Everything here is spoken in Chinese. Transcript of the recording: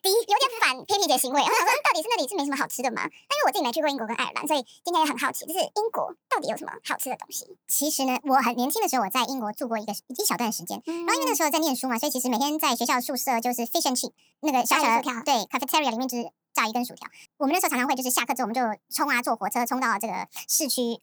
低，有点反 p p 姐行为。我想说、嗯，到底是那里是没什么好吃的吗？但因为我自己没去过英国跟爱尔兰，所以今天也很好奇，就是英国到底有什么好吃的东西？其实呢，我很年轻的时候，我在英国住过一个一小段时间、嗯，然后因为那个时候在念书嘛，所以其实每天在学校宿舍就是 Fish and Chip 那个小小的薯条，对，Cafeteria 里面就是炸鱼跟薯条。我们那时候常常会就是下课之后我们就冲啊，坐火车冲到这个市区